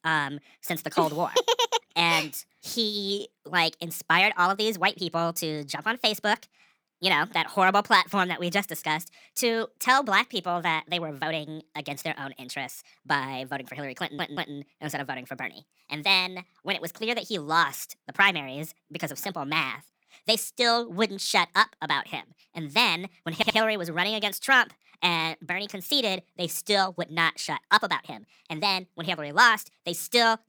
um, since the Cold War? and he like inspired all of these white people to jump on facebook you know that horrible platform that we just discussed to tell black people that they were voting against their own interests by voting for hillary clinton instead of voting for bernie and then when it was clear that he lost the primaries because of simple math they still wouldn't shut up about him and then, when Hillary was running against Trump and Bernie conceded, they still would not shut up about him. And then, when Hillary lost, they still